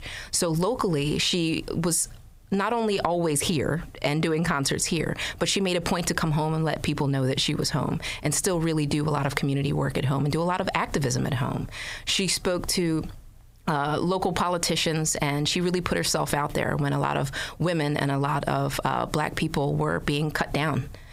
So locally, she was not only always here and doing concerts here but she made a point to come home and let people know that she was home and still really do a lot of community work at home and do a lot of activism at home she spoke to uh, local politicians and she really put herself out there when a lot of women and a lot of uh, black people were being cut down